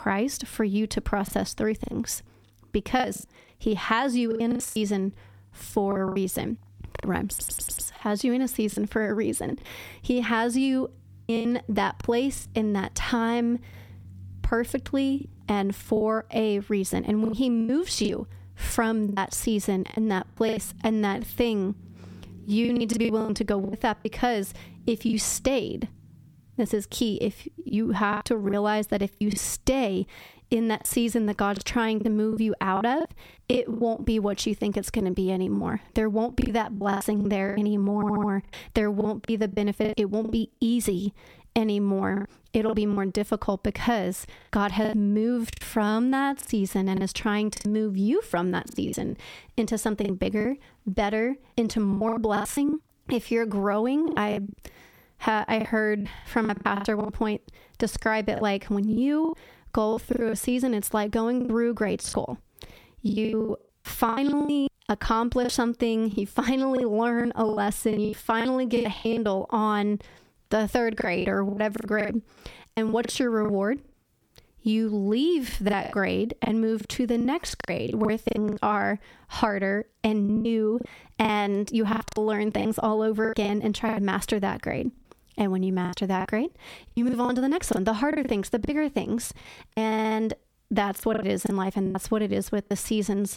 for you to process through things because He has you in a season for a reason that rhymes has you in a season for a reason he has you in that place in that time perfectly and for a reason and when he moves you from that season and that place and that thing you need to be willing to go with that because if you stayed this is key if you have to realize that if you stay in that season that god's trying to move you out of it won't be what you think it's going to be anymore there won't be that blessing there anymore there won't be the benefits it won't be easy anymore it'll be more difficult because god has moved from that season and is trying to move you from that season into something bigger better into more blessing if you're growing i, ha- I heard from a pastor one point describe it like when you go through a season it's like going through grade school You finally accomplish something. You finally learn a lesson. You finally get a handle on the third grade or whatever grade. And what's your reward? You leave that grade and move to the next grade where things are harder and new. And you have to learn things all over again and try to master that grade. And when you master that grade, you move on to the next one the harder things, the bigger things. And that's what it is in life, and that's what it is with the seasons